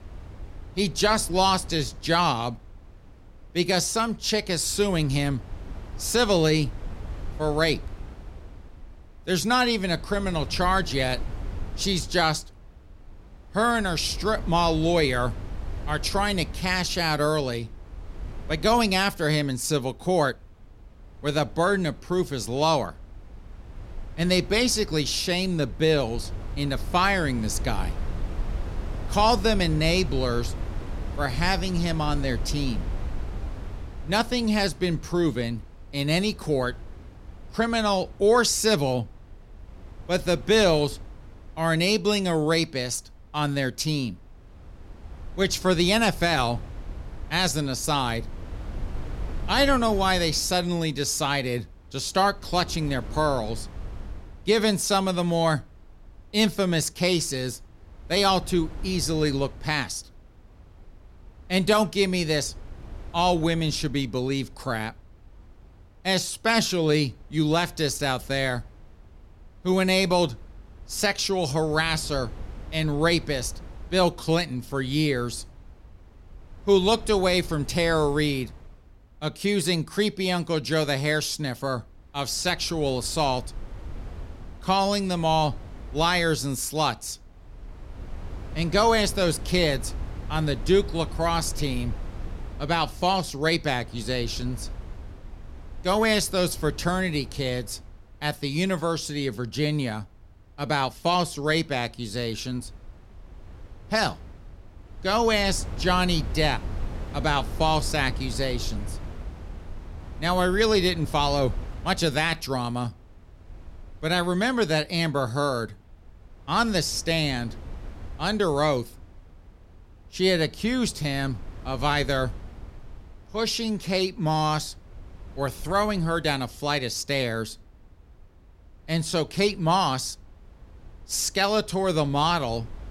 He just lost his job because some chick is suing him civilly for rape. There's not even a criminal charge yet. She's just, her and her strip mall lawyer are trying to cash out early by going after him in civil court where the burden of proof is lower. And they basically shame the bills into firing this guy, call them enablers. For having him on their team. Nothing has been proven in any court, criminal or civil, but the bills are enabling a rapist on their team. Which, for the NFL, as an aside, I don't know why they suddenly decided to start clutching their pearls, given some of the more infamous cases they all too easily look past. And don't give me this, all women should be believed crap. Especially you leftists out there who enabled sexual harasser and rapist Bill Clinton for years, who looked away from Tara Reid, accusing creepy Uncle Joe the hair sniffer of sexual assault, calling them all liars and sluts. And go ask those kids. On the Duke lacrosse team about false rape accusations. Go ask those fraternity kids at the University of Virginia about false rape accusations. Hell, go ask Johnny Depp about false accusations. Now, I really didn't follow much of that drama, but I remember that Amber Heard on the stand under oath. She had accused him of either pushing Kate Moss or throwing her down a flight of stairs. And so Kate Moss, Skeletor the model,